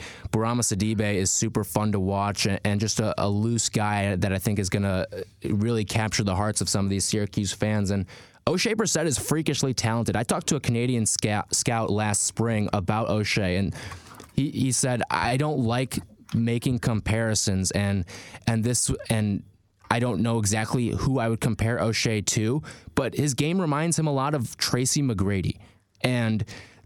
Burama Sidibe is super fun to watch and, and just a, a loose guy that I think is going to really capture the hearts of some of these Syracuse fans. And O'Shea Brissett is freakishly talented. I talked to a Canadian scout last spring about O'Shea, and he he said I don't like making comparisons, and and this and I don't know exactly who I would compare O'Shea to. But his game reminds him a lot of Tracy McGrady. And